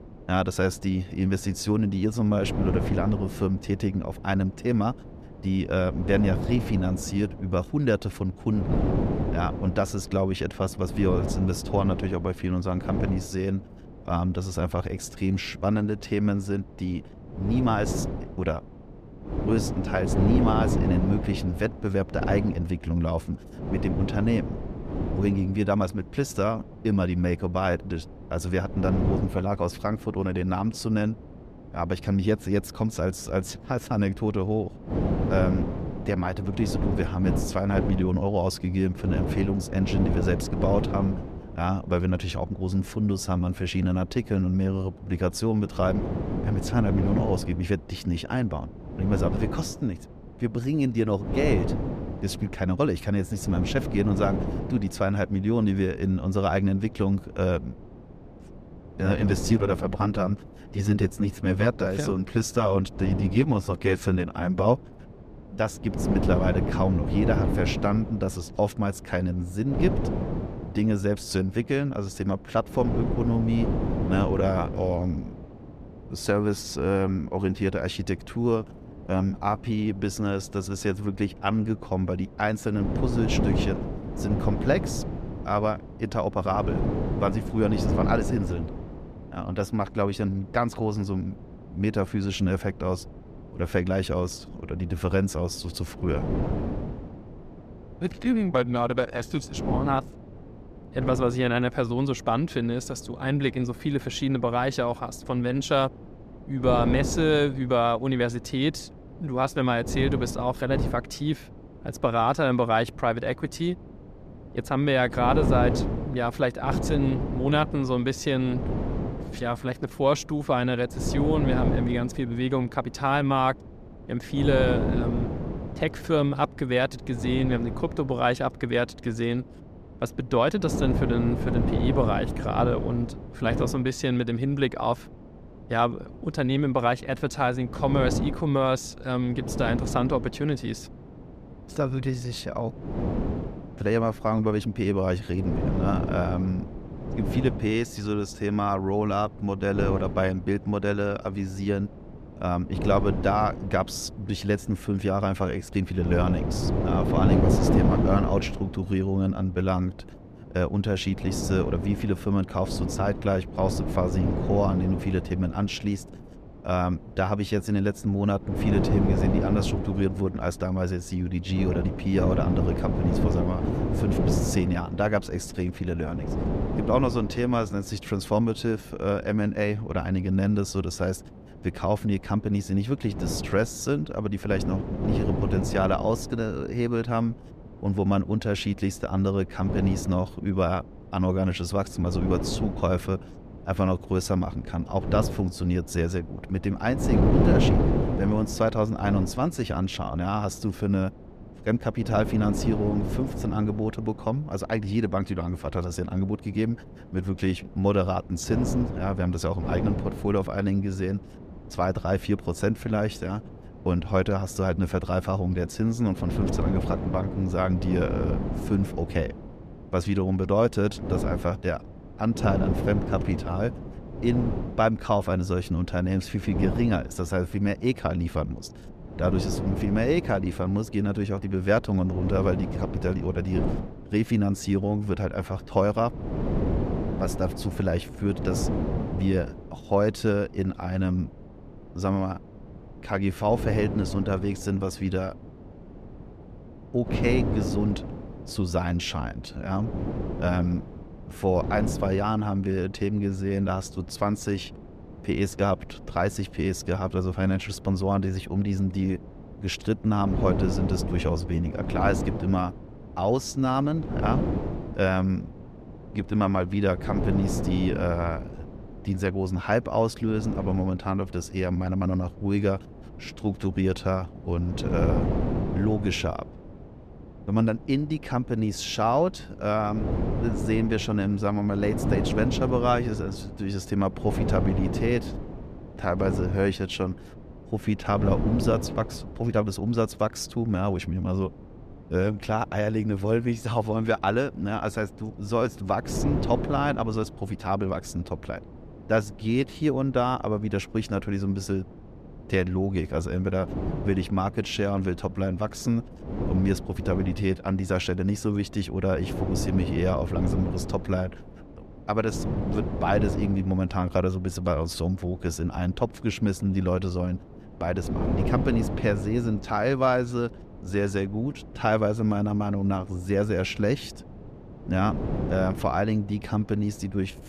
Ja, das heißt, die Investitionen, die ihr zum Beispiel oder viele andere Firmen tätigen auf einem Thema, die äh, werden ja refinanziert über hunderte von Kunden. Ja, und das ist, glaube ich, etwas, was wir als Investoren natürlich auch bei vielen unseren Companies sehen, ähm, dass es einfach extrem spannende Themen sind, die niemals oder größtenteils niemals in den möglichen Wettbewerb der Eigenentwicklung laufen mit dem Unternehmen. Wohin gingen wir damals mit Plister? Immer die make a buy die, also wir hatten dann einen großen Verlag aus Frankfurt, ohne den Namen zu nennen. Ja, aber ich kann mich jetzt, jetzt kommt es als, als, als Anekdote hoch. Ähm, der meinte wirklich so, du, wir haben jetzt zweieinhalb Millionen Euro ausgegeben für eine Empfehlungsengine, die wir selbst gebaut haben, ja, weil wir natürlich auch einen großen Fundus haben an verschiedenen Artikeln und mehrere Publikationen betreiben. Wir haben mit zweieinhalb Millionen Euro ausgegeben, ich werde dich nicht einbauen. Und ich mal so, aber wir kosten nichts. Wir bringen dir noch Geld. Das spielt keine Rolle. Ich kann jetzt nicht zu meinem Chef gehen und sagen, du, die zweieinhalb Millionen, die wir in unserer eigenen Entwicklung. Ähm, investiert oder verbrannt haben, die sind jetzt nichts mehr wert, da ja. ist so ein Plister und die, die geben uns noch Geld für den Einbau. Das gibt es mittlerweile kaum noch. Jeder hat verstanden, dass es oftmals keinen Sinn gibt, Dinge selbst zu entwickeln, also das Thema Plattformökonomie ne, oder oh, Service-orientierte ähm, Architektur, ähm, API-Business, das ist jetzt wirklich angekommen, weil die einzelnen Puzzlestückchen sind komplex, aber interoperabel. Waren sie früher nicht, das waren alles Inseln. Ja, und das macht, glaube ich, einen ganz großen so metaphysischen Effekt aus oder Vergleich aus oder die Differenz aus, zu so, so früher. Etwas, was ich an einer Person so spannend finde, ist, dass du Einblick in so viele verschiedene Bereiche auch hast, von Venture über Messe, über Universität. Du hast mir mal erzählt, du bist auch relativ aktiv als Berater im Bereich Private Equity. Jetzt haben wir ja gerade seit ja, vielleicht 18 Monaten so ein bisschen. Ja, vielleicht eine Vorstufe, einer Rezession, wir haben irgendwie ganz viel Bewegung im Kapitalmarkt, wir haben viele ähm, Tech-Firmen abgewertet gesehen, wir haben den Kryptobereich abgewertet gesehen. Was bedeutet das denn für den, für den PE-Bereich gerade und vielleicht auch so ein bisschen mit dem Hinblick auf ja, Unternehmen im Bereich Advertising, Commerce, E-Commerce, ähm, gibt es da interessante Opportunities? Da würde ich sich auch vielleicht mal fragen, über welchen PE-Bereich reden wir, ne? Ähm es gibt viele Ps, die so das Thema Roll-Up-Modelle oder Bayern-Bild-Modelle avisieren. Ähm, ich glaube, da gab es durch die letzten fünf Jahre einfach extrem viele Learnings. Äh, vor allen Dingen, was das Thema out strukturierungen anbelangt, äh, unterschiedlichste oder wie viele Firmen kaufst du zeitgleich, brauchst du quasi einen Core, an den du viele Themen anschließt. Ähm, da habe ich jetzt in den letzten Monaten viele Themen gesehen, die anders strukturiert wurden als damals jetzt die UDG oder die PIA oder andere Companies vor, sagen wir mal, fünf bis zehn Jahren. Da gab es extrem viele Learnings. Es Gibt auch noch so ein Thema, es nennt sich Transformative äh, MA oder einige nennen das so. Das heißt, wir kaufen hier Companies, die nicht wirklich distressed sind, aber die vielleicht noch nicht ihre Potenziale ausgehebelt haben und wo man unterschiedlichste andere Companies noch über anorganisches Wachstum, also über Zukäufe, einfach noch größer machen kann. Auch das funktioniert sehr, sehr gut. Mit dem einzigen Unterschied, wenn wir uns 2021 anschauen, ja, hast du für eine Fremdkapitalfinanzierung, 15 Angebote bekommen, also eigentlich jede Bank, die du angefragt hat, hat dir ein Angebot gegeben mit wirklich moderaten Zinsen. Ja, wir haben das ja auch im eigenen Portfolio auf einigen gesehen, zwei, drei, vier Prozent vielleicht. Ja, und heute hast du halt eine Verdreifachung der Zinsen und von 15 angefragten Banken sagen dir fünf äh, okay. Was wiederum bedeutet, dass einfach der Anteil an Fremdkapital in, beim Kauf eines solchen Unternehmens viel viel geringer ist. Das heißt, viel mehr EK liefern muss. Dadurch, dass du viel mehr EK liefern musst, gehen natürlich auch die Bewertungen runter, weil die Kapital- oder die Refinanzierung wird halt einfach teurer. Was dazu vielleicht führt, dass wir heute in einem, sagen wir mal, KGV-Verhältnis unterwegs sind, was wieder okay gesund zu sein scheint. Ja? Ähm, vor ein, zwei Jahren haben wir Themen gesehen, da hast du 20 PS gehabt, 30 PS gehabt, also financial Sponsoren, die sich um diesen die gestritten haben. Heute sind es durchaus weniger. Klar, es gibt immer Ausnahmen. Ja, ähm, gibt immer mal wieder Companies, die äh, den sehr großen Hype auslösen, aber momentan läuft das eher meiner Meinung nach ruhiger, strukturierter und äh, logischer ab. Wenn man dann in die Companies schaut, ähm, das sehen wir schon im, sagen wir mal, Late-Stage-Venture-Bereich. Das ist natürlich das Thema Profitabilität. Teilweise höre ich jetzt schon profitabler Umsatzwachstum, profitables Umsatzwachstum, ja, wo ich mir immer so äh, klar Eierlegende Wollwich, darauf wollen wir alle. Ne? Das heißt, du sollst wachsen, Topline, aber sollst profitabel wachsen, Topline. Das geht hier und da, aber widerspricht natürlich so ein bisschen der Logik. Also entweder will ich Market share und will Topline wachsen, und mir ist Profitabilität an dieser Stelle nicht so wichtig, oder ich fokussiere mich eher auf langsameres Toplight. Aber das wird beides irgendwie momentan gerade so ein bisschen bei uns Vogue in einen Topf geschmissen. Die Leute sollen beides machen. Die Companies per se sind teilweise sehr, sehr gut, teilweise meiner Meinung nach sehr, sehr schlecht. Ja, äh, vor allen Dingen die Companies, die durch